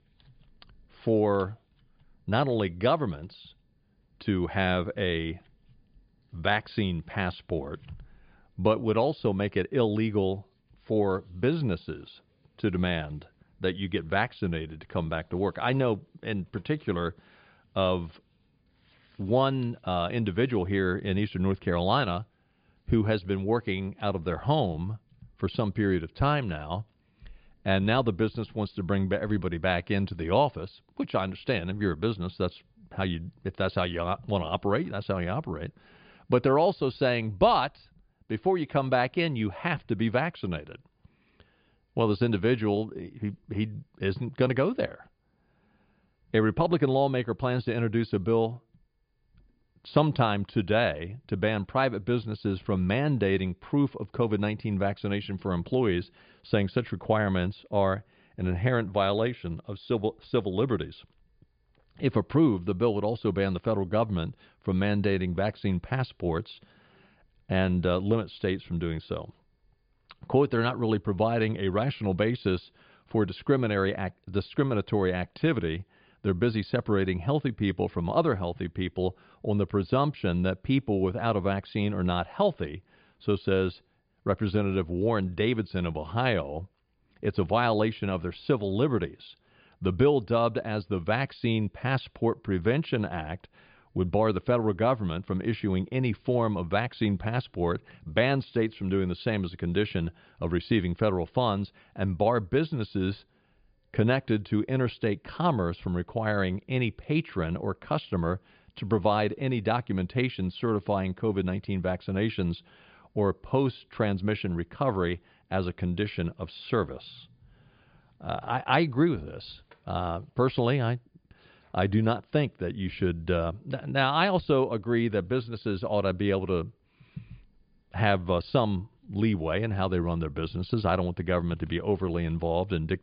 for not only governments to have a vaccine passport, but would also make it illegal for businesses to demand that you get vaccinated to come back to work. I know in particular of. One uh, individual here in Eastern North Carolina who has been working out of their home for some period of time now, and now the business wants to bring everybody back into the office, which I understand if you're a business, that's how you if that's how you o- want to operate, that's how you operate. but they're also saying, but before you come back in, you have to be vaccinated. Well, this individual he, he isn't going to go there. A Republican lawmaker plans to introduce a bill. Sometime today, to ban private businesses from mandating proof of COVID 19 vaccination for employees, saying such requirements are an inherent violation of civil, civil liberties. If approved, the bill would also ban the federal government from mandating vaccine passports and uh, limit states from doing so. Quote, they're not really providing a rational basis for discriminatory, act, discriminatory activity. They're busy separating healthy people from other healthy people on the presumption that people without a vaccine are not healthy, so says Representative Warren Davidson of Ohio. It's a violation of their civil liberties. The bill, dubbed as the Vaccine Passport Prevention Act, would bar the federal government from issuing any form of vaccine passport, ban states from doing the same as a condition of receiving federal funds, and bar businesses connected to interstate commerce from requiring any patron or customer to provide any documentation certifying covid 19 vaccinations or post transmission recovery as a condition of service uh, I, I agree with this uh, personally i I do not think that you should uh, now I also agree that businesses ought to be able to have uh, some Leeway and how they run their businesses. I don't want the government to be overly involved in